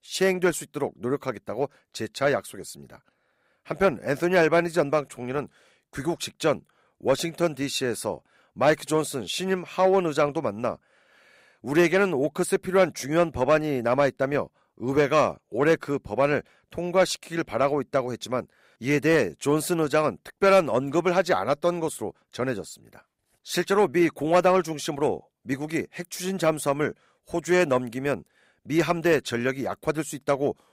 시행될 수 있도록 노력하겠다고 재차 약속했습니다. 한편 애소니 알바니지 연방 총리는 귀국 직전 워싱턴 dc에서 마이크 존슨 신임 하원 의장도 만나 우리에게는 오크스에 필요한 중요한 법안이 남아 있다며 의회가 올해 그 법안을 통과시키길 바라고 있다고 했지만 이에 대해 존슨 의장은 특별한 언급을 하지 않았던 것으로 전해졌습니다. 실제로 미 공화당을 중심으로 미국이 핵 추진 잠수함을 호주에 넘기면 미 함대의 전력이 약화될 수 있다고